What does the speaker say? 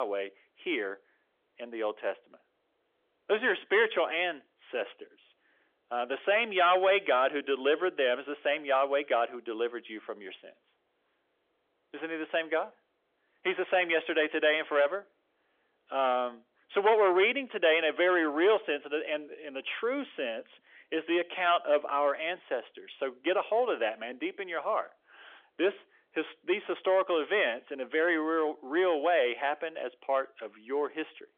here in the Old Testament. Those are your spiritual ancestors. Uh, the same Yahweh God who delivered them is the same Yahweh God who delivered you from your sins. Isn't He the same God? He's the same yesterday, today, and forever. Um, so, what we're reading today, in a very real sense and in the true sense, is the account of our ancestors. So, get a hold of that, man, deep in your heart. This, his, these historical events, in a very real, real way, happen as part of your history.